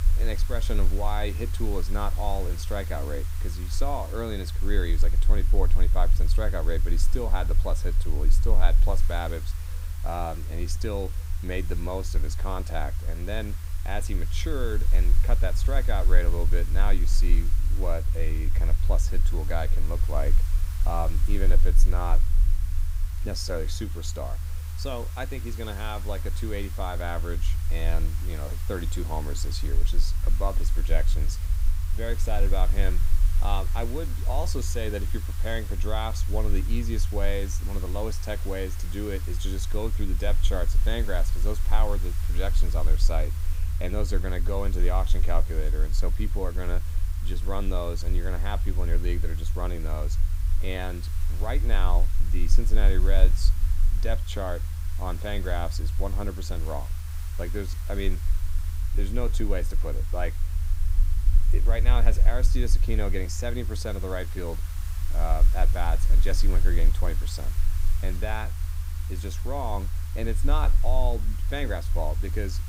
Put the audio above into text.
an expression of why hit tool is not all in strikeout rate because you saw early in his career, he was like a 24, 25% strikeout rate, but he still had the plus hit tool. He still had plus BABIPs um, and he still made the most of his contact. And then as he matured and cut that strikeout rate a little bit, now you see what a kind of plus hit tool guy can look like, um, even if it's not, necessarily superstar so i think he's going to have like a 285 average and you know like 32 homers this year which is above his projections very excited about him uh, i would also say that if you're preparing for drafts one of the easiest ways one of the lowest tech ways to do it is to just go through the depth charts of fangraphs because those power the projections on their site and those are going to go into the auction calculator and so people are going to just run those and you're going to have people in your league that are just running those and right now, the Cincinnati Reds depth chart on Fangraphs is 100% wrong. Like, there's, I mean, there's no two ways to put it. Like, it, right now it has Aristides Aquino getting 70% of the right field uh, at bats and Jesse Winker getting 20%. And that is just wrong. And it's not all Fangraphs' fault because